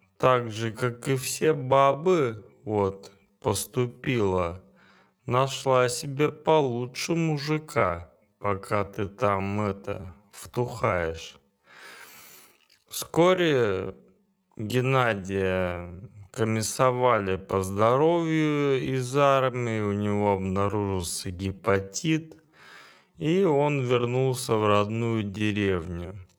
так же, как и все бабы, вот, поступила, нашла себе получше мужика, пока ты там это, втухаешь. Вскоре Геннадия комиссовали по здоровью из армии, у него обнаружился гепатит, и он вернулся в родную деревню.